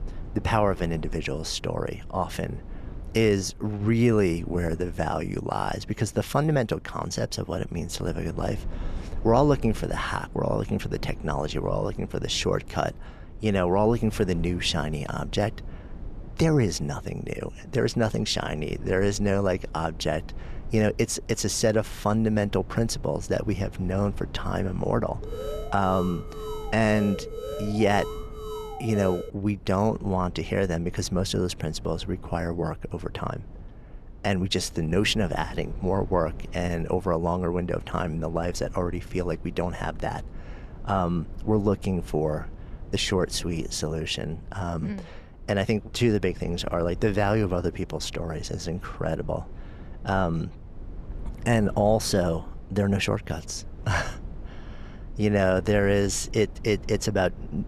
the power of an individual's story often is really where the value lies because the fundamental concepts of what it means to live a good life, we're all looking for the hack, we're all looking for the technology, we're all looking for the shortcut, you know, we're all looking for the new shiny object. there is nothing new. there is nothing shiny. there is no like object. you know, it's, it's a set of fundamental principles that we have known for time immortal. Um, and yet, you know, we don't want to hear them because most of those principles require work over time. And we just, the notion of adding more work and over a longer window of time in the lives that already feel like we don't have that, um, we're looking for the short, sweet solution. Um, mm. And I think two of the big things are like the value of other people's stories is incredible. Um, and also, there are no shortcuts. You know, there is it, it, it's about